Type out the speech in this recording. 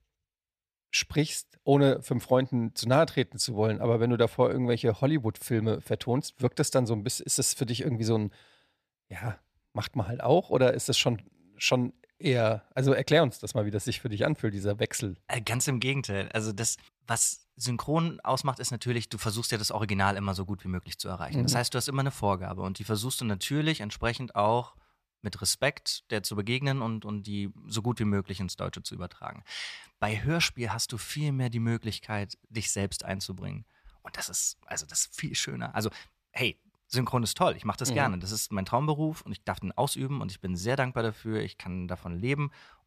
sprichst, ohne fünf Freunden zu nahe treten zu wollen, aber wenn du davor irgendwelche Hollywood-Filme vertonst, wirkt das dann so ein bisschen, ist das für dich irgendwie so ein, ja, macht man halt auch oder ist das schon… schon ja, also erklär uns das mal wie das sich für dich anfühlt dieser Wechsel. Ganz im Gegenteil. Also das was synchron ausmacht ist natürlich du versuchst ja das Original immer so gut wie möglich zu erreichen. Mhm. Das heißt, du hast immer eine Vorgabe und die versuchst du natürlich entsprechend auch mit Respekt der zu begegnen und und die so gut wie möglich ins deutsche zu übertragen. Bei Hörspiel hast du viel mehr die Möglichkeit dich selbst einzubringen und das ist also das ist viel schöner. Also hey Synchron ist toll, ich mache das ja. gerne. Das ist mein Traumberuf und ich darf den ausüben und ich bin sehr dankbar dafür. Ich kann davon leben